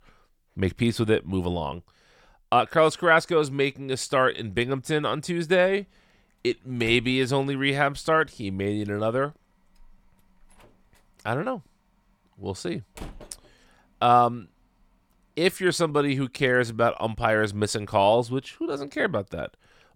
Make peace with it, move along. Uh, Carlos Carrasco is making a start in Binghamton on Tuesday. It may be his only rehab start. He may need another. I don't know. We'll see. Um, if you're somebody who cares about umpires missing calls, which who doesn't care about that?